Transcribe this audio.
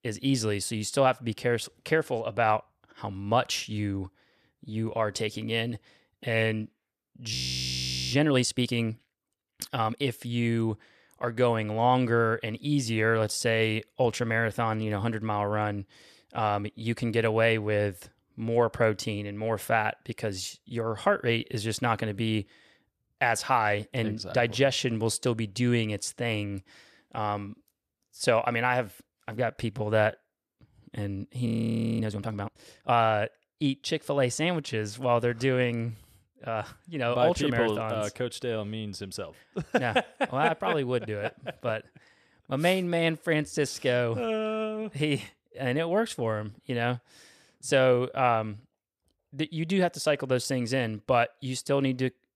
as easily so you still have to be careful careful about how much you you are taking in and generally speaking um if you are going longer and easier let's say ultra marathon you know 100 mile run um, you can get away with more protein and more fat because your heart rate is just not going to be as high and exactly. digestion will still be doing its thing um, so i mean i have i've got people that and he knows who i'm talking about uh, eat chick-fil-a sandwiches while they're doing uh, you know By ultra marathon uh, coach dale means himself yeah well i probably would do it but my main man francisco uh. he and it works for him you know so um, th- you do have to cycle those things in but you still need to